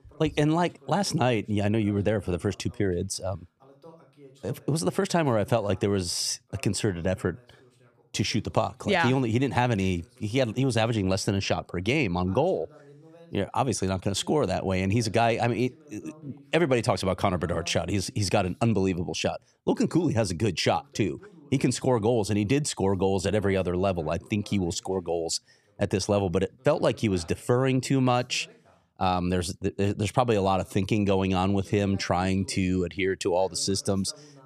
Like and like last night, yeah, I know you were there for the first two periods. Um, it, it was the first time where I felt like there was a concerted effort to shoot the puck. Like yeah. he only he didn't have any he had he was averaging less than a shot per game on goal. You're obviously not gonna score that way. And he's a guy, I mean, he, everybody talks about Connor bedard shot. He's he's got an unbelievable shot. Logan Cooley has a good shot too. He can score goals, and he did score goals at every other level. I think he will score goals at this level, but it felt like he was deferring too much. Um, there's there's probably a lot of thinking going on with him trying to adhere to all the systems.